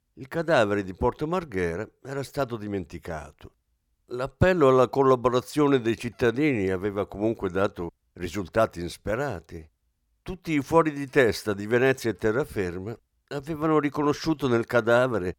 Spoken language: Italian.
il cadavere di Porto Marghera era stato dimenticato. L'appello alla collaborazione dei cittadini aveva comunque dato risultati insperati. Tutti i fuori di testa di Venezia e terraferma avevano riconosciuto nel cadavere